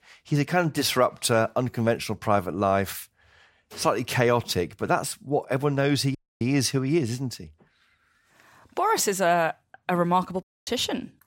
he's a kind of disruptor, unconventional private life, slightly chaotic, but that's what everyone knows he he is who he is, isn't he? boris is a, a remarkable politician.